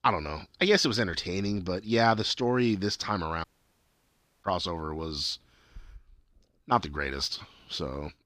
i don't know i guess it was entertaining but yeah the story this time around crossover was not the greatest so